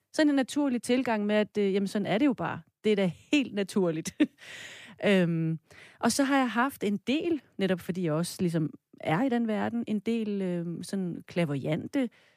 Sådan en naturlig tilgang med, at øh, jamen, sådan er det jo bare. Det er da helt naturligt. um, og så har jeg haft en del, netop fordi jeg også ligesom er i den verden, en del øh, sådan klaverjante